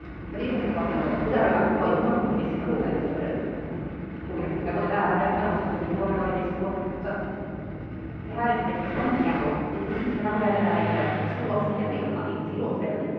Men det är ju tecken på att ändå, och där har det ju varit, det var ju enormt mycket bristsituationer just vad gäller eh, olika kategorier, både lärare men också socionomer var det brist på. Så att det här är ett tecken på att vi ändå, vi, vi, liksom, den här modellen är inte så stelbent att det inte tillåts relativ